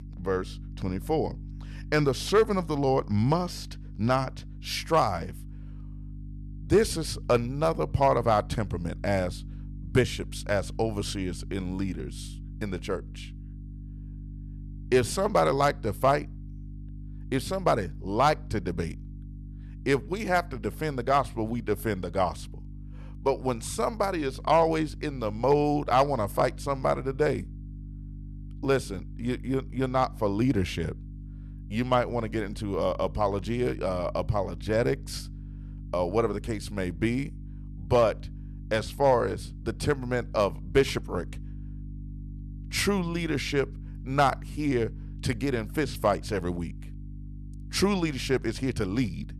verse 24. And the servant of the Lord must not strive. This is another part of our temperament as bishops, as overseers and leaders in the church. If somebody liked to fight, if somebody liked to debate, if we have to defend the gospel, we defend the gospel. But when somebody is always in the mode, I want to fight somebody today. Listen, you, you, you're not for leadership. You might want to get into uh, apologia, uh, apologetics, uh, whatever the case may be. But as far as the temperament of bishopric, true leadership not here to get in fist fights every week. True leadership is here to lead.